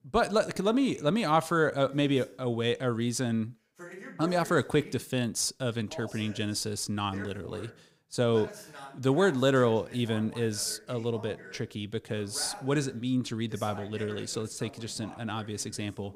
but let let me let me offer a, maybe a, a way a reason let me offer a quick defense of interpreting genesis non-literally so the word literal even is a little bit tricky because what does it mean to read the Bible literally? So let's take just an, an obvious example.